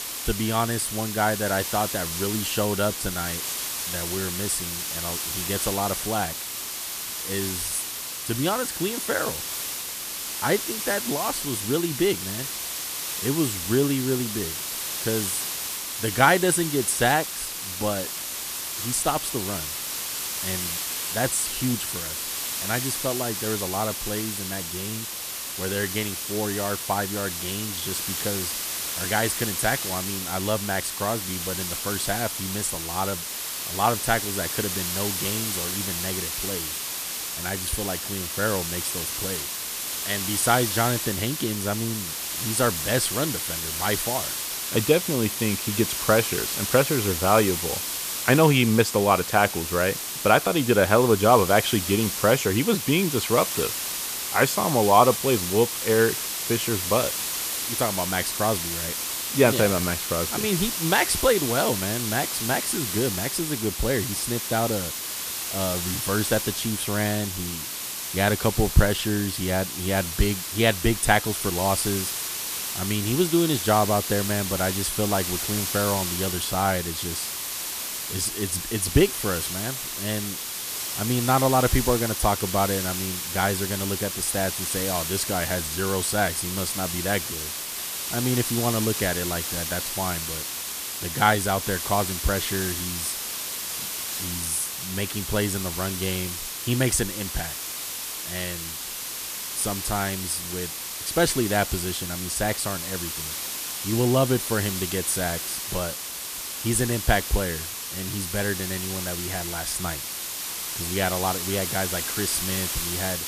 to be honest, one guy that I thought that really showed up tonight that we we're missing, and I'll, he gets a lot of flack, is to be honest, Clean Farrell. I think that loss was really big, man. It was really really big, cause the guy doesn't get sacks, but he stops the run, and that's huge for us and i just felt like there was a lot of plays in that game where they're getting four yard five yard gains just because our guys couldn't tackle i mean i love max crosby but in the first half he missed a lot of a lot of tackles that could have been no gains or even negative plays and i just feel like clean farrell makes those plays and besides jonathan hankins i mean he's our best run defender by far i definitely think he gets pressures and pressures are valuable i know he missed a lot of tackles right but I thought he did a hell of a job of actually getting pressure. He was being disruptive. I saw him a lot of plays whoop Eric Fisher's butt. You talking about Max Crosby, right? Yeah, I'm talking yeah. about Max Crosby. I mean, he Max played well, man. Max Max is good. Max is a good player. He sniffed out a, a reverse that the Chiefs ran. He he had a couple of pressures. He had he had big he had big tackles for losses. I mean, he was doing his job out there, man. But I just feel like with Clem Farrell on the other side, it's just. It's it's it's big for us, man. And I mean, not a lot of people are gonna talk about it. And I mean guys are gonna look at the stats and say, Oh, this guy has zero sacks. He must not be that good. I mean, if you wanna look at it like that, that's fine, but the guy's out there causing pressure, he's he's making plays in the run game, he makes an impact. And sometimes with especially that position, I mean sacks aren't everything. You will love it for him to get sacks, but he's an impact player. And he's better than anyone that we had last night because we had a lot of we had guys like Chris Smith, we had